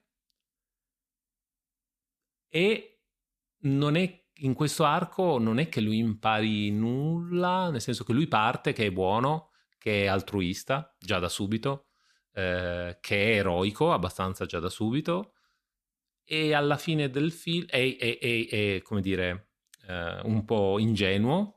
e non è in questo arco non è che lui impari nulla, nel senso che lui parte, che è buono, che è altruista, già da subito, eh, che è eroico abbastanza già da subito. E alla fine del film è come dire eh, un po' ingenuo